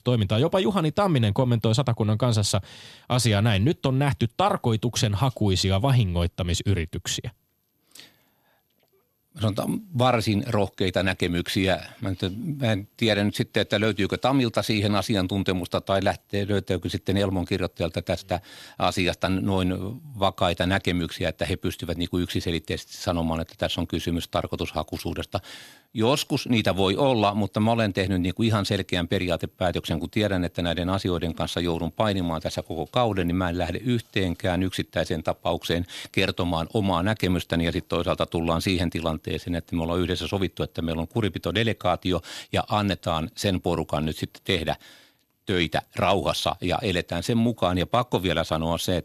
toimintaa. Jopa Juhani Tamminen kommentoi Satakunnan kansassa asiaa näin. Nyt on nähty tarkoituksen hakuisia vahingoittamisyrityksiä. Se on varsin rohkeita näkemyksiä. Mä en tiedä nyt sitten, että löytyykö Tamilta siihen asiantuntemusta tai löytyykö sitten Elmon kirjoittajalta tästä asiasta noin vakaita näkemyksiä, että he pystyvät niin kuin yksiselitteisesti sanomaan, että tässä on kysymys tarkoitushakuisuudesta. Joskus niitä voi olla, mutta mä olen tehnyt niinku ihan selkeän periaatepäätöksen, kun tiedän, että näiden asioiden kanssa joudun painimaan tässä koko kauden, niin mä en lähde yhteenkään yksittäiseen tapaukseen kertomaan omaa näkemystäni ja sitten toisaalta tullaan siihen tilanteeseen, että me ollaan yhdessä sovittu, että meillä on kuripitodelegaatio ja annetaan sen porukan nyt sitten tehdä töitä rauhassa ja eletään sen mukaan. Ja pakko vielä sanoa se,